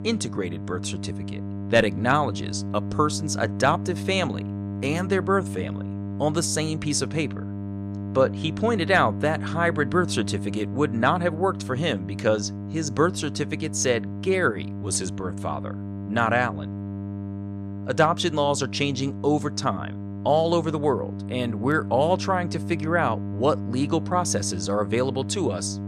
integrated birth certificate. That acknowledges a person's adoptive family and their birth family on the same piece of paper. But he pointed out that hybrid birth certificate would not have worked for him because his birth certificate said Gary was his birth father, not Alan. Adoption laws are changing over time, all over the world, and we're all trying to figure out what legal processes are available to us